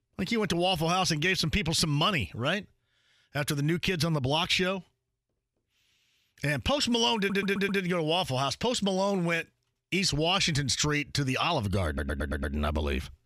I think he went to Waffle House and gave some people some money, right? After the New Kids on the Block show. And Post Malone didn't go to Waffle House. Post Malone went East Washington Street to the Olive Garden, I believe.